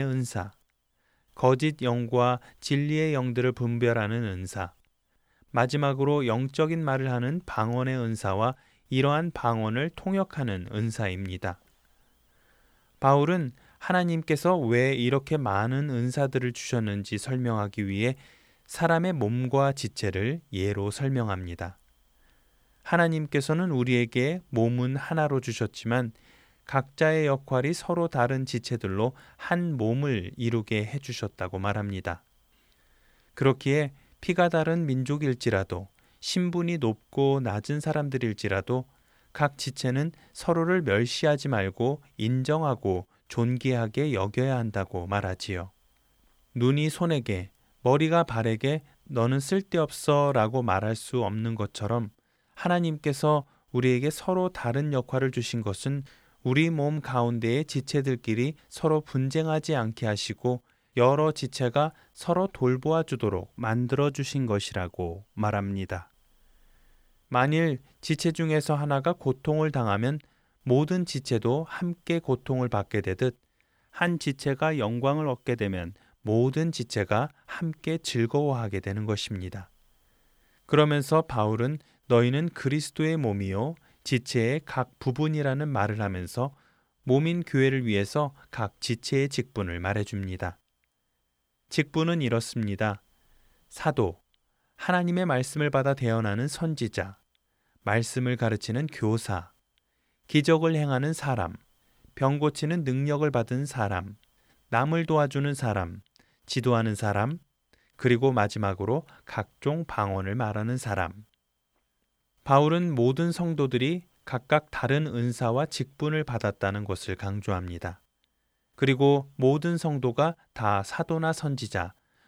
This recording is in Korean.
은사, 거짓 영과 진리의 영들을 분별하는 은사, 마지막으로 영적인 말을 하는 방언의 은사와 이러한 방언을 통역하는 은사입니다. 바울은 하나님께서 왜 이렇게 많은 은사들을 주셨는지 설명하기 위해 사람의 몸과 지체를 예로 설명합니다. 하나님께서는 우리에게 몸은 하나로 주셨지만 각자의 역할이 서로 다른 지체들로 한 몸을 이루게 해주셨다고 말합니다. 그렇기에 피가 다른 민족일지라도 신분이 높고 낮은 사람들일지라도 각 지체는 서로를 멸시하지 말고 인정하고 존귀하게 여겨야 한다고 말하지요. 눈이 손에게, 머리가 발에게 너는 쓸데없어 라고 말할 수 없는 것처럼 하나님께서 우리에게 서로 다른 역할을 주신 것은 우리 몸 가운데의 지체들끼리 서로 분쟁하지 않게 하시고 여러 지체가 서로 돌보아 주도록 만들어 주신 것이라고 말합니다. 만일 지체 중에서 하나가 고통을 당하면 모든 지체도 함께 고통을 받게 되듯 한 지체가 영광을 얻게 되면 모든 지체가 함께 즐거워 하게 되는 것입니다. 그러면서 바울은 너희는 그리스도의 몸이요, 지체의 각 부분이라는 말을 하면서 몸인 교회를 위해서 각 지체의 직분을 말해줍니다. 직분은 이렇습니다. 사도, 하나님의 말씀을 받아 대연하는 선지자, 말씀을 가르치는 교사, 기적을 행하는 사람, 병 고치는 능력을 받은 사람, 남을 도와주는 사람, 지도하는 사람, 그리고 마지막으로 각종 방언을 말하는 사람, 바울은 모든 성도들이 각각 다른 은사와 직분을 받았다는 것을 강조합니다. 그리고 모든 성도가 다 사도나 선지자